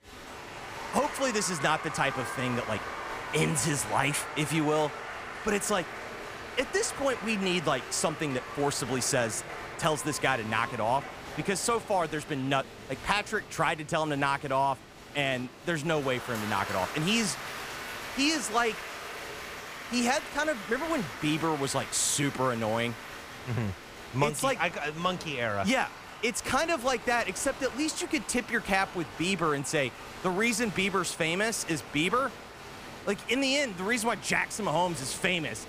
hopefully this is not the type of thing that like ends his life, if you will. But it's like at this point we need like something that forcibly says tells this guy to knock it off because so far there's been nut like Patrick tried to tell him to knock it off and there's no way for him to knock it off and he's he is like he had kind of... Remember when Bieber was, like, super annoying? Mm-hmm. Monkey, it's like, I, monkey era. Yeah. It's kind of like that, except at least you could tip your cap with Bieber and say, the reason Bieber's famous is Bieber? Like, in the end, the reason why Jackson Mahomes is famous